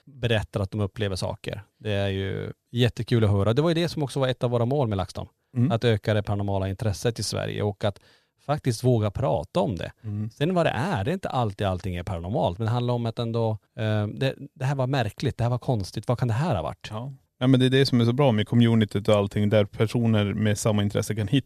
berättar att de upplever saker. Det är ju jättekul att höra. Det var ju det som också var ett av våra mål med LaxTon. Mm. Att öka det paranormala intresset i Sverige och att Faktiskt våga prata om det. Mm. Sen vad det är, det är inte alltid allting är paranormalt. Men det handlar om att ändå, eh, det, det här var märkligt, det här var konstigt, vad kan det här ha varit? Ja, ja men det är det som är så bra med communityt och allting, där personer med samma intresse kan